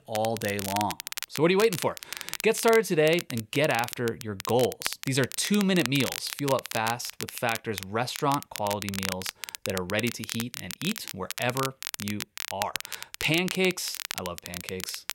all day long. So, what are you waiting for? Get started today and get after your goals. These are two minute meals, fuel up fast with Factor's restaurant quality meals that are ready to heat and eat wherever you are. Are pancakes. I love pancakes